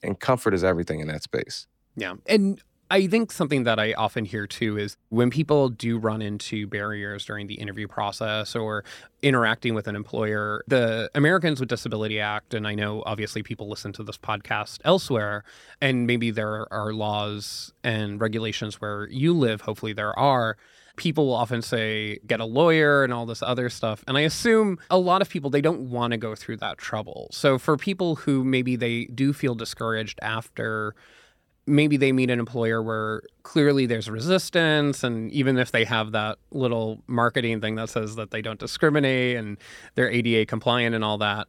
and comfort is everything in that space, yeah. and, I think something that I often hear too is when people do run into barriers during the interview process or interacting with an employer, the Americans with Disability Act, and I know obviously people listen to this podcast elsewhere, and maybe there are laws and regulations where you live, hopefully there are. People will often say, get a lawyer and all this other stuff. And I assume a lot of people, they don't want to go through that trouble. So for people who maybe they do feel discouraged after. Maybe they meet an employer where clearly there's resistance. And even if they have that little marketing thing that says that they don't discriminate and they're ADA compliant and all that,